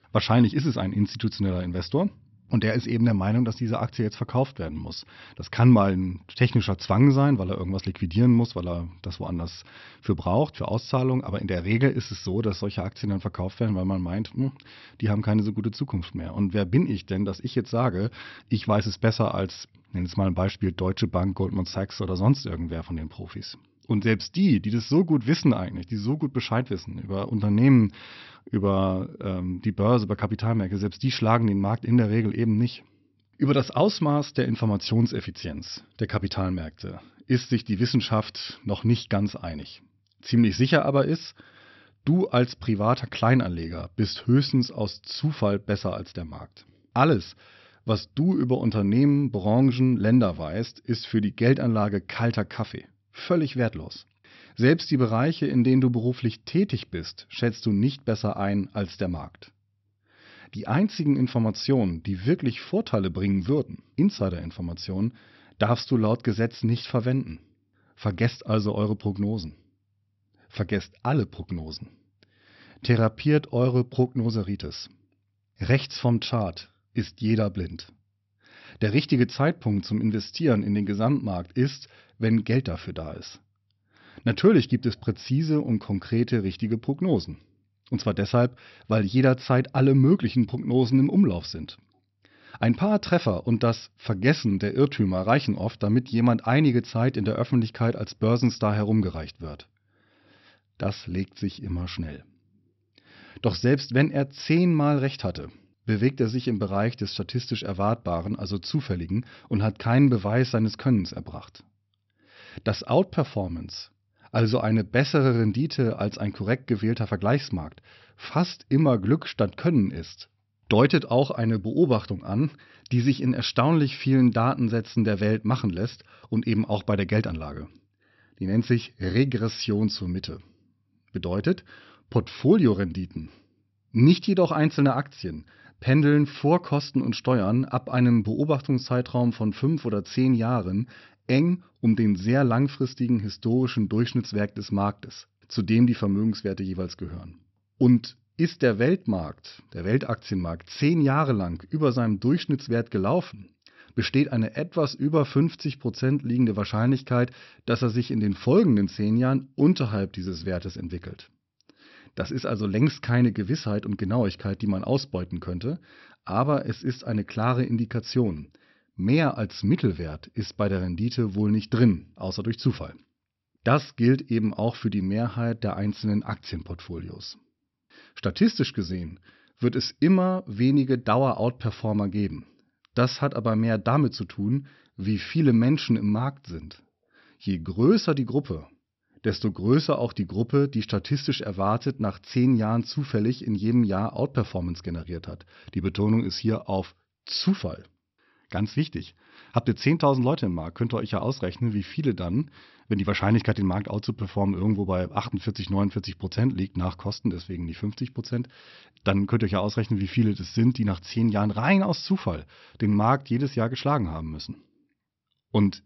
Wahrscheinlich ist es ein institutioneller Investor. Und der ist eben der Meinung, dass diese Aktie jetzt verkauft werden muss. Das kann mal ein technischer Zwang sein, weil er irgendwas liquidieren muss, weil er das woanders für braucht, für Auszahlung. Aber in der Regel ist es so, dass solche Aktien dann verkauft werden, weil man meint, hm, die haben keine so gute Zukunft mehr. Und wer bin ich denn, dass ich jetzt sage, ich weiß es besser als, nenn es mal ein Beispiel, Deutsche Bank, Goldman Sachs oder sonst irgendwer von den Profis. Und selbst die, die das so gut wissen eigentlich, die so gut Bescheid wissen über Unternehmen, über ähm, die Börse, über Kapitalmärkte, selbst die schlagen den Markt in der Regel eben nicht. Über das Ausmaß der Informationseffizienz der Kapitalmärkte ist sich die Wissenschaft noch nicht ganz einig. Ziemlich sicher aber ist, du als privater Kleinanleger bist höchstens aus Zufall besser als der Markt. Alles, was du über Unternehmen, Branchen, Länder weißt, ist für die Geldanlage kalter Kaffee völlig wertlos. Selbst die Bereiche, in denen du beruflich tätig bist, schätzt du nicht besser ein als der Markt. Die einzigen Informationen, die wirklich Vorteile bringen würden, Insiderinformationen, darfst du laut Gesetz nicht verwenden. Vergesst also eure Prognosen. Vergesst alle Prognosen. Therapiert eure Prognoseritis. Rechts vom Chart ist jeder blind. Der richtige Zeitpunkt zum Investieren in den Gesamtmarkt ist wenn Geld dafür da ist. Natürlich gibt es präzise und konkrete richtige Prognosen. Und zwar deshalb, weil jederzeit alle möglichen Prognosen im Umlauf sind. Ein paar Treffer und das Vergessen der Irrtümer reichen oft, damit jemand einige Zeit in der Öffentlichkeit als Börsenstar herumgereicht wird. Das legt sich immer schnell. Doch selbst wenn er zehnmal recht hatte, bewegt er sich im Bereich des statistisch Erwartbaren, also Zufälligen, und hat keinen Beweis seines Könnens erbracht. Dass Outperformance, also eine bessere Rendite als ein korrekt gewählter Vergleichsmarkt, fast immer Glück statt Können ist, deutet auch eine Beobachtung an, die sich in erstaunlich vielen Datensätzen der Welt machen lässt und eben auch bei der Geldanlage. Die nennt sich Regression zur Mitte. Bedeutet, Portfolio-Renditen. nicht jedoch einzelne Aktien, pendeln vor Kosten und Steuern ab einem Beobachtungszeitraum von fünf oder zehn Jahren eng um den sehr langfristigen historischen Durchschnittswerk des Marktes, zu dem die Vermögenswerte jeweils gehören. Und ist der Weltmarkt, der Weltaktienmarkt, zehn Jahre lang über seinem Durchschnittswert gelaufen, besteht eine etwas über 50% liegende Wahrscheinlichkeit, dass er sich in den folgenden zehn Jahren unterhalb dieses Wertes entwickelt. Das ist also längst keine Gewissheit und Genauigkeit, die man ausbeuten könnte, aber es ist eine klare Indikation, Mehr als Mittelwert ist bei der Rendite wohl nicht drin, außer durch Zufall. Das gilt eben auch für die Mehrheit der einzelnen Aktienportfolios. Statistisch gesehen wird es immer wenige Dauer-Outperformer geben. Das hat aber mehr damit zu tun, wie viele Menschen im Markt sind. Je größer die Gruppe, desto größer auch die Gruppe, die statistisch erwartet nach zehn Jahren zufällig in jedem Jahr Outperformance generiert hat. Die Betonung ist hier auf Zufall. Ganz wichtig. Habt ihr 10.000 Leute im Markt, könnt ihr euch ja ausrechnen, wie viele dann, wenn die Wahrscheinlichkeit, den Markt out irgendwo bei 48, 49 Prozent liegt, nach Kosten, deswegen nicht 50 Prozent. Dann könnt ihr euch ja ausrechnen, wie viele das sind, die nach zehn Jahren rein aus Zufall den Markt jedes Jahr geschlagen haben müssen. Und